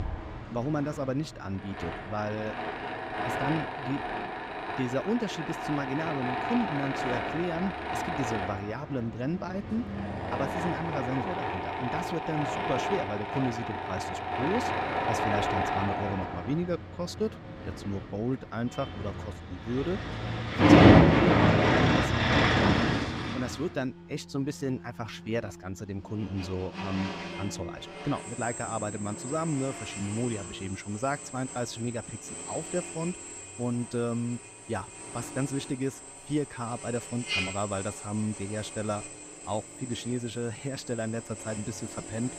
warum man das aber nicht anbietet? Weil es dann die, dieser Unterschied ist zu marginal und dem Kunden dann zu erklären, es gibt diese variablen Brennweiten, aber es ist ein anderer Sensor dahinter. Und das wird dann super schwer, weil der Kunde sieht den Preis des Pros, was vielleicht dann 200 Euro noch mal weniger kostet. Jetzt nur bold einfach oder kosten würde und für 200 mehr bekommt er dann den besseren Kamerasensor. Und das wird dann echt so ein bisschen einfach schwer, das Ganze dem Kunden so ähm, anzureichen. Genau, mit Leica arbeitet man zusammen. Ne? Verschiedene Modi habe ich eben schon gesagt, 32 Megapixel auf der Front und ähm, ja, was ganz wichtig ist, 4K bei der Frontkamera, weil das haben die Hersteller, auch viele chinesische Hersteller in letzter Zeit ein bisschen verpennt.